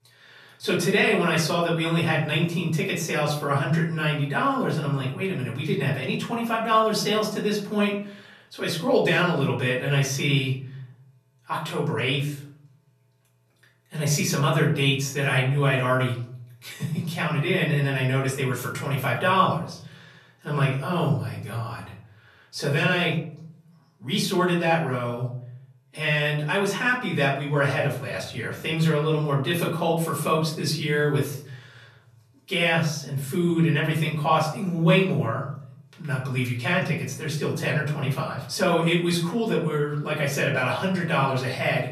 So today, when I saw that we only had 19 ticket sales for $190, and I'm like, wait a minute, we didn't have any $25 sales to this point. So, I scroll down a little bit and I see October 8th. And I see some other dates that I knew I'd already counted in. And then I noticed they were for $25. And I'm like, oh my God. So, then I resorted that row. And I was happy that we were ahead of last year. Things are a little more difficult for folks this year with gas and food and everything costing way more. Not believe you can tickets, there's still 10 or 25. So it was cool that we're, like I said, about a hundred dollars ahead